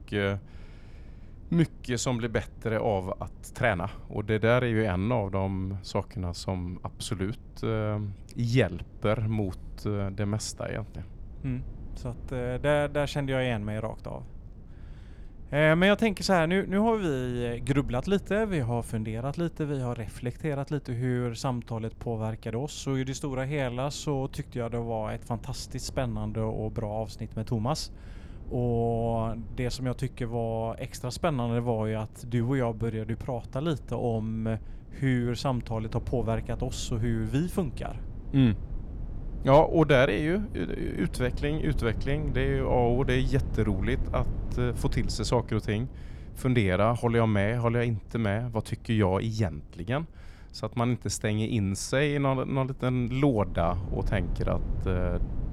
mycket som blir bättre av att träna. Och det där är ju en av de sakerna som absolut eh, hjälper mot det mesta egentligen. Mm. Så att, där, där kände jag igen mig rakt av. Men jag tänker så här, nu, nu har vi grubblat lite, vi har funderat lite, vi har reflekterat lite hur samtalet påverkade oss. Och i det stora hela så tyckte jag det var ett fantastiskt spännande och bra avsnitt med Thomas Och det som jag tycker var extra spännande var ju att du och jag började prata lite om hur samtalet har påverkat oss och hur vi funkar. Mm. Ja, och där är ju utveckling, utveckling, det är ju A och det är jätteroligt att få till sig saker och ting. Fundera, håller jag med, håller jag inte med, vad tycker jag egentligen? Så att man inte stänger in sig i någon, någon liten låda och tänker att